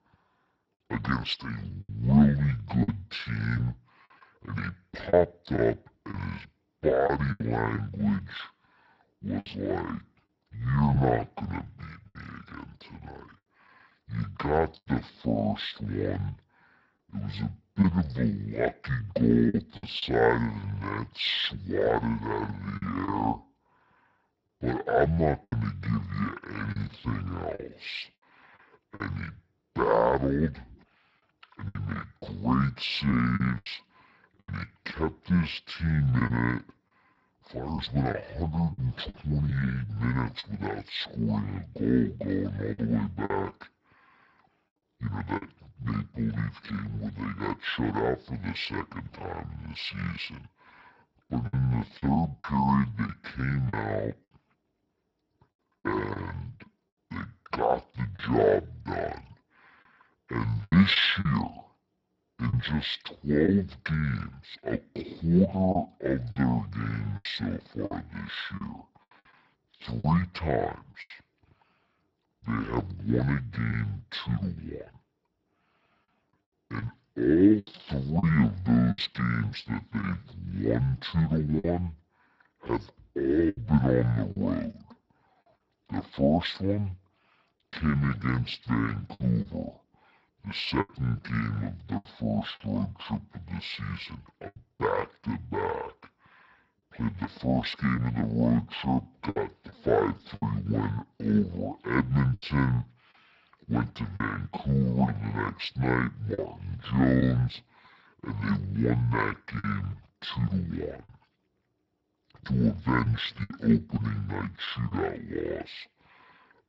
against a really good team. And he popped up, and his body language was like, You're not going to beat me again tonight. You got the first one. It was a bit of a lucky goal at the side of the net, swatted out of the air, but I'm not going to give you anything else. And he battled, and he made great saves, and he kept his team in it. Flyers went 128 minutes without scoring a goal, going all the way back, you know, that Maple Leaf game where they got shut out for the second time in the season. But in the third period, they came out and they got the job done. And this year in just 12 games, a quarter of their games so far this year, three times they have won a game 2 to 1. And all three of those games that they've won 2 to 1 have all been on the road. The first one came against Vancouver, the second game of their first road trip of the season, a back to back. Played the first game of the road trip, got the 5-3 win over Edmonton, Went to Vancouver the next night, Martin Jones, and they won that game 2 1 to avenge the opening night shootout loss